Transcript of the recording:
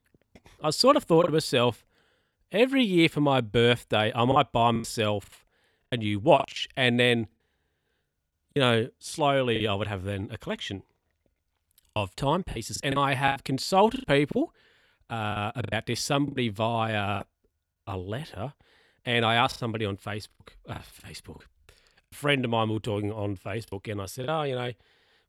i sort of thought to myself Every year for my birthday I might buy myself a new watch and then you know slowly I would have then a collection of timepieces and I have consulted people uh, about this somebody via a letter and I asked somebody on Facebook uh, Facebook. A friend of mine were talking on Facebook and I said, oh you know